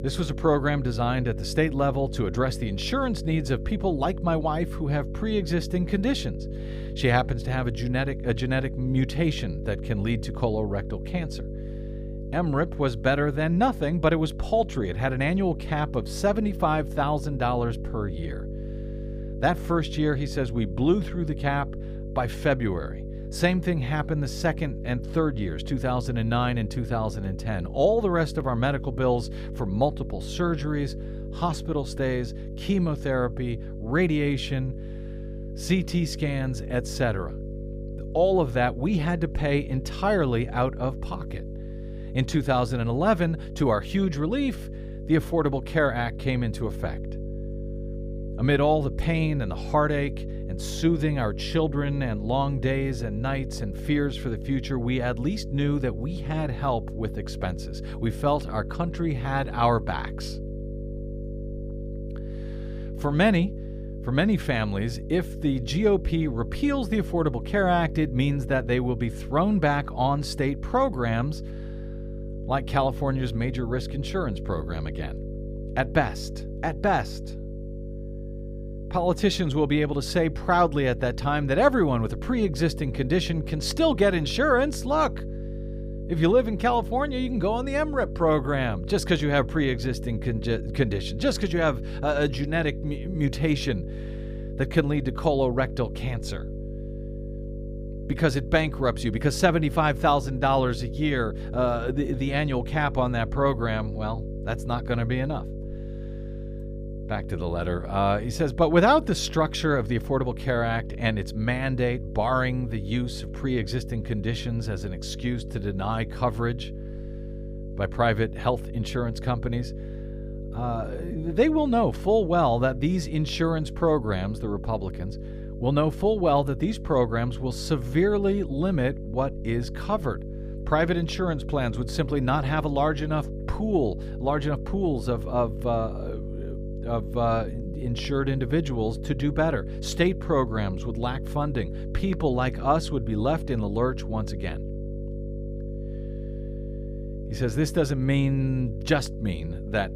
This was a program designed at the state level to address the insurance needs of people like my wife who have pre existing conditions. She happens to have a genetic, a genetic mutation that can lead to colorectal cancer. MRIP was better than nothing, but it was paltry. It had an annual cap of $75,000 per year. That first year, he says, we blew through the cap by February. Same thing happened the second and third years, 2009 and 2010. All the rest of our medical bills for multiple surgeries, hospital stays, chemotherapy, radiation, CT scans, etc. All of that we had to pay entirely out of pocket. In 2011, to our huge relief, the Affordable Care Act came into effect. Amid all the pain and the heartache and soothing our children and long days and nights and fears for the future, we at least knew that we had help with expenses. We felt our country had our backs. For many, for many families, if the GOP repeals the Affordable Care Act, it means that they will be thrown back on state programs like California's major risk insurance program again. At best, at best, politicians will be able to say proudly at that time that everyone with a pre-existing condition can still get insurance. look, if you live in california, you can go on the MRIP program just because you have pre-existing conge- condition, just because you have a genetic mu- mutation that can lead to colorectal cancer. because it bankrupts you. because $75,000 a year, uh, the, the annual cap on that program, well, that's not going to be enough. Back to the letter, uh, he says. But without the structure of the Affordable Care Act and its mandate barring the use of pre-existing conditions as an excuse to deny coverage by private health insurance companies, uh, they will know full well that these insurance programs, the Republicans, will know full well that these programs will severely limit what is covered. Private insurance plans would simply not have a large enough pool, large enough pools of of uh, of uh, insured individuals to do better. State programs would lack funding. People like us would be left in the lurch once again. He says this doesn't mean just mean that